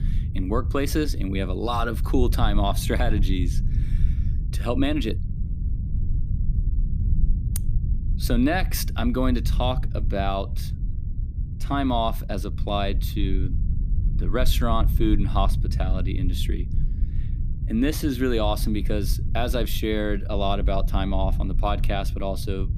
in workplaces, and we have a lot of cool time off strategies to help manage it. So, next, I'm going to talk about time off as applied to the restaurant, food, and hospitality industry. And this is really awesome because as I've shared a lot about time off on the podcast, but also